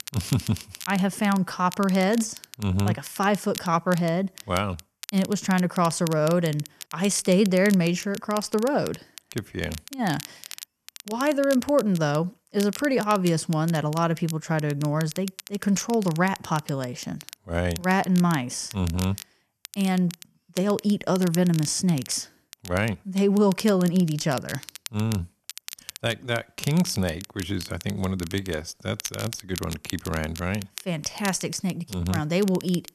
i have found copperheads mm-hmm. like a five foot copperhead wow and it was trying to cross a road and i stayed there and made sure it crossed the road good for you yeah why they're important though is a pretty obvious one that a lot of people try to ignore is they they control the rat population right like rat and mice mm-hmm. and they'll eat other venomous snakes right they will kill and eat each other mm. Like that king snake, which is I think one of the biggest. That's that's a good one to keep around, right? Fantastic snake to keep mm-hmm. around. They will eat